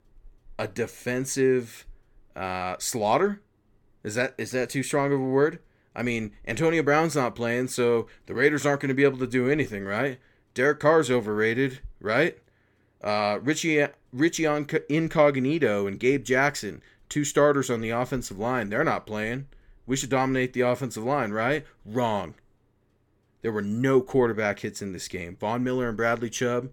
a defensive. Uh, slaughter? Is that is that too strong of a word? I mean, Antonio Brown's not playing, so the Raiders aren't going to be able to do anything, right? Derek Carr's overrated, right? Uh, Richie Richie Incognito and Gabe Jackson, two starters on the offensive line, they're not playing. We should dominate the offensive line, right? Wrong. There were no quarterback hits in this game. Vaughn Miller and Bradley Chubb,